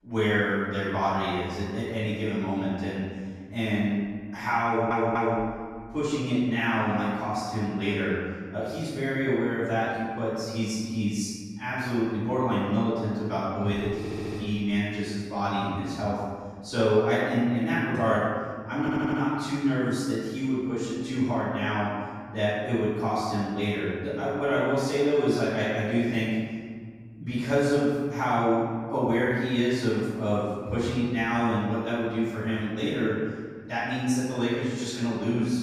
where their body is at, at any given moment and, and how pushing it now might cost him later. Uh, he's very aware of that. He puts he's, he's absolutely borderline militant about the way that he manages his body mm-hmm. and his health. So I, in, in that regard, I'm not too nervous that he would push it too hard now. That it would cost him later. The, I, what I will say though is, I, I, I do think because of how aware he is of of pushing it now and what that would do for him later, that means that the Lakers are just going to lose